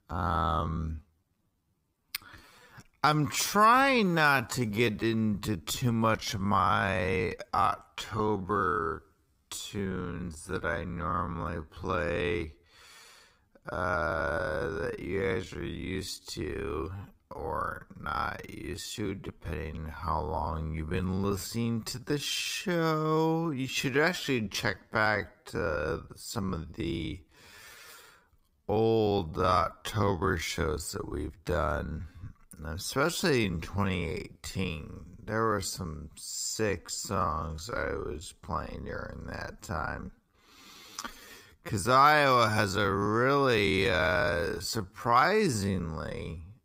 Um I'm trying not to get into too much of my October tunes that I normally play. Uh, that you guys are used to or not used to depending on how long you've been listening to the show you should actually check back to some of the old October shows that we've done especially in 2018 there were some sick songs I was playing during that time cuz Iowa has a really uh, surprisingly